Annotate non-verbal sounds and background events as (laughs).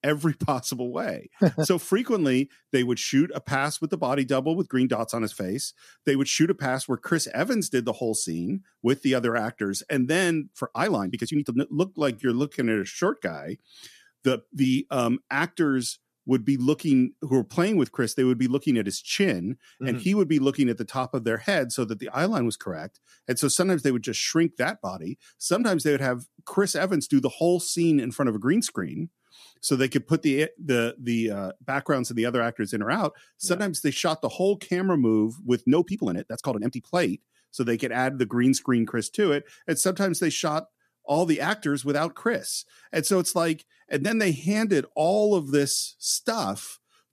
every possible way. (laughs) so frequently they would shoot a pass with the body double with green dots on his face, they would shoot a pass where Chris Evans did the whole scene with the other actors and then for eyeline because you need to look like you're looking at a short guy, the the um actors would be looking who were playing with Chris. They would be looking at his chin, mm-hmm. and he would be looking at the top of their head, so that the eyeline was correct. And so sometimes they would just shrink that body. Sometimes they would have Chris Evans do the whole scene in front of a green screen, so they could put the the the uh, backgrounds of the other actors in or out. Sometimes yeah. they shot the whole camera move with no people in it. That's called an empty plate, so they could add the green screen Chris to it. And sometimes they shot. All the actors without Chris. And so it's like, and then they handed all of this stuff